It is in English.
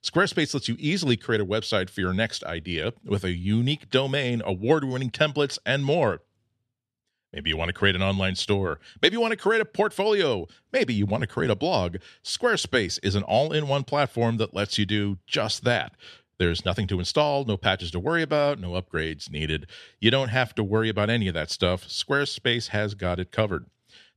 Squarespace lets you easily create a website for your next idea with a unique domain, award-winning templates, and more. Maybe you want to create an online store. Maybe you want to create a portfolio. Maybe you want to create a blog. Squarespace is an all in one platform that lets you do just that. There's nothing to install, no patches to worry about, no upgrades needed. You don't have to worry about any of that stuff. Squarespace has got it covered